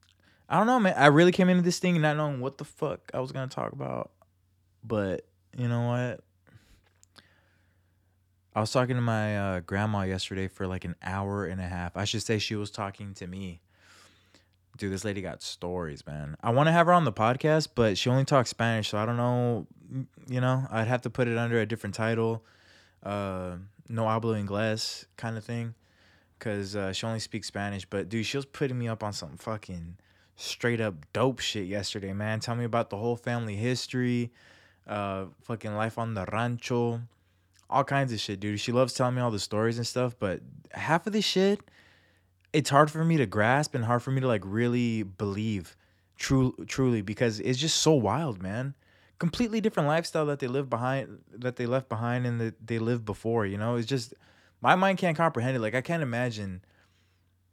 I don't know, man. I really came into this thing not knowing what the fuck I was going to talk about, but you know what? I was talking to my uh, grandma yesterday for like an hour and a half. I should say she was talking to me. Dude, this lady got stories, man. I want to have her on the podcast, but she only talks Spanish. So I don't know, you know, I'd have to put it under a different title. Uh, no hablo ingles, kind of thing. Because uh, she only speaks Spanish. But, dude, she was putting me up on some fucking straight up dope shit yesterday, man. Tell me about the whole family history, uh, fucking life on the rancho all kinds of shit dude she loves telling me all the stories and stuff but half of this shit it's hard for me to grasp and hard for me to like really believe truly because it's just so wild man completely different lifestyle that they live behind that they left behind and that they lived before you know it's just my mind can't comprehend it like i can't imagine